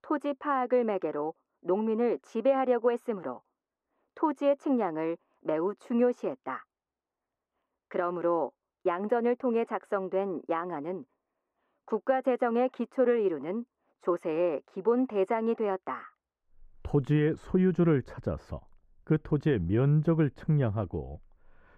토지 파악을 매개로 농민을 지배하려고 했으므로 토지의 측량을 매우 중요시했다. 그러므로 양전을 통해 작성된 양안은 국가 재정의 기초를 이루는 조세의 기본 대장이 되었다. 토지의 소유주를 찾아서 그 토지의 면적을 측량하고